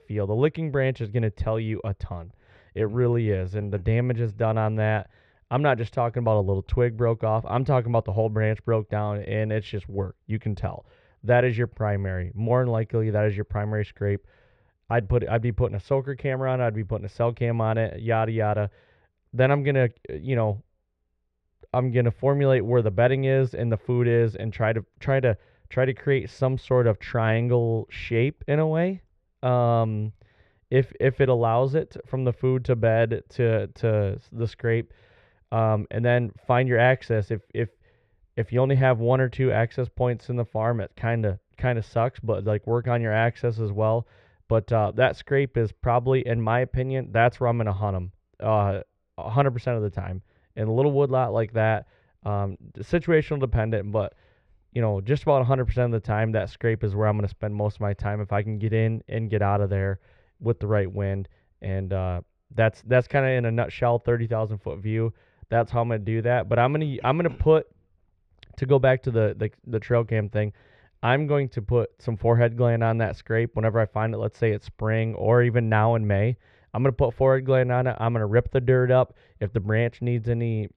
feel the licking branch is gonna tell you a ton it really is and the damage is done on that i'm not just talking about a little twig broke off i'm talking about the whole branch broke down and it's just work you can tell that is your primary more than likely that is your primary scrape i'd put i'd be putting a soaker camera on i'd be putting a cell cam on it yada yada then i'm gonna you know I'm gonna formulate where the bedding is and the food is, and try to try to try to create some sort of triangle shape in a way, um, if if it allows it to, from the food to bed to to the scrape, um, and then find your access. If if if you only have one or two access points in the farm, it kind of kind of sucks. But like work on your access as well. But uh, that scrape is probably, in my opinion, that's where I'm gonna hunt them. Uh, 100% of the time. In a little woodlot like that, um, situational dependent, but you know, just about 100% of the time that scrape is where I'm going to spend most of my time if I can get in and get out of there with the right wind. And uh, that's that's kind of in a nutshell, 30,000 foot view. That's how I'm going to do that. But I'm going to I'm going to put to go back to the the, the trail cam thing. I'm going to put some forehead gland on that scrape whenever I find it. Let's say it's spring or even now in May. I'm going to put forehead gland on it. I'm going to rip the dirt up. If the branch needs any,